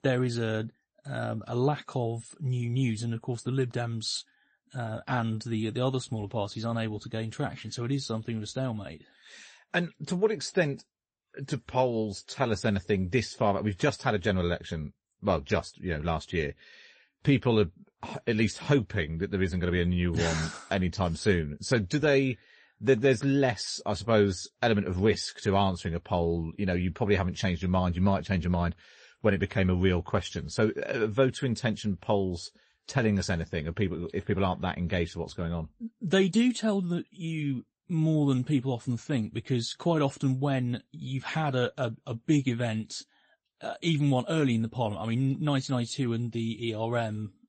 there is a um, a lack of new news. And of course, the Lib Dems uh, and the, the other smaller parties are unable to gain traction. So, it is something of a stalemate. And to what extent do polls tell us anything this far? Back, we've just had a general election, well, just, you know, last year. People are at least hoping that there isn't going to be a new one anytime soon. So, do they, there's less, I suppose, element of risk to answering a poll. You know, you probably haven't changed your mind. You might change your mind when it became a real question. So, uh, voter intention polls telling us anything of people if people aren't that engaged with what's going on? They do tell that you more than people often think because quite often when you've had a, a, a big event, uh, even one early in the parliament, I mean, 1992 and the ERM